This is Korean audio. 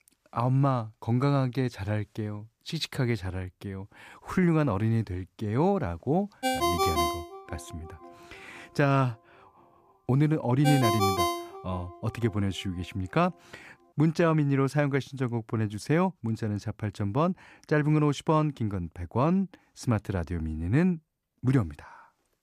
아, 엄마 건강하게 자랄게요 씩씩하게 잘할게요 훌륭한 어린이 될게요 라고 얘기하는 것 같습니다 자 오늘은 어린이날입니다 어~ 떻게 보내주시고 계십니까 문자어 미니로 사용하신 청곡 보내주세요 문자는 (48.0번) 짧은 건5 0원긴건 (100원) 스마트 라디오 미니는 무료입니다